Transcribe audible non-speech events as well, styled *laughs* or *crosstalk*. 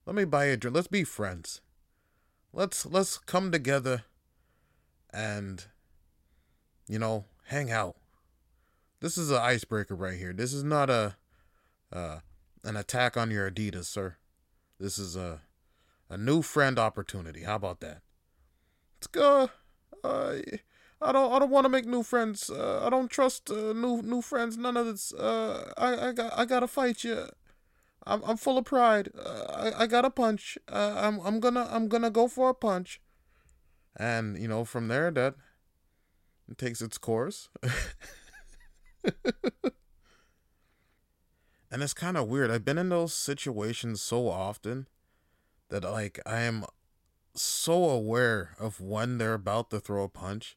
Let me buy you a drink. Let's be friends. Let's, let's come together, and. You know, hang out. This is an icebreaker right here. This is not a uh, an attack on your Adidas, sir. This is a a new friend opportunity. How about that? It's go. Uh, I don't I don't want to make new friends. Uh, I don't trust uh, new, new friends. None of this. Uh, I I got I gotta fight you. I'm I'm full of pride. Uh, I I got a punch. Uh, I'm I'm gonna I'm gonna go for a punch. And you know, from there that. It takes its course, *laughs* and it's kind of weird. I've been in those situations so often that, like, I am so aware of when they're about to throw a punch.